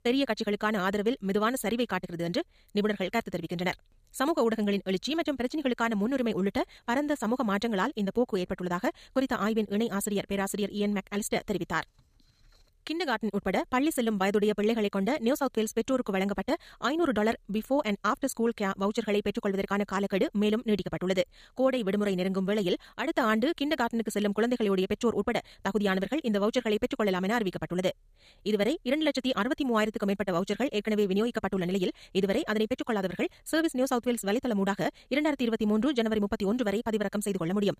பெரிய கட்சிகளுக்கான ஆதரவில் மெதுவான சரிவை காட்டுகிறது என்று நிபுணர்கள் கருத்து தெரிவிக்கின்றனர் சமூக ஊடகங்களின் எழுச்சி மற்றும் பிரச்சினைகளுக்கான முன்னுரிமை உள்ளிட்ட பரந்த சமூக மாற்றங்களால் இந்த போக்கு ஏற்பட்டுள்ளதாக குறித்த ஆய்வின் இணை ஆசிரியர் பேராசிரியர் இயன் மேக் அலிஸ்டர் தெரிவித்தாா் கிண்ட உட்பட பள்ளி செல்லும் வயதுடைய பிள்ளைகளை கொண்ட நியூ சவுத்வேல்ஸ் பெற்றோருக்கு வழங்கப்பட்ட ஐநூறு dollar before and after school K வவுச்சர்களை பெற்றுக் கொள்வதற்கான காலக்கெடு மேலும் நீட்டிக்கப்பட்டுள்ளது கோடை விடுமுறை நெருங்கும் வேளையில் அடுத்த ஆண்டு கிண்ட செல்லும் குழந்தைகளுடைய பெற்றோர் உட்பட தகுதியானவர்கள் இந்த வவுச்சர்களை பெற்றுக் கொள்ளலாம் என அறிவிக்கப்பட்டுள்ளது இதுவரை இரண்டு லட்சத்தி அறுபத்தி மூவாயிரத்துக்கு மேற்பட்ட வவுச்சர்கள் ஏற்கனவே விநியோகிக்கப்பட்டுள்ள நிலையில் இதுவரை அதனை பெற்றுக் சர்வீஸ் நியூ சவுத்வேல்ஸ் வலைதளம் ஊடாக இரண்டாயிரத்தி இருபத்தி மூன்று ஜனவரி முப்பத்தி ஒன்று வரை பதிவிறக்கம் செய்து கொள்ள முடியும்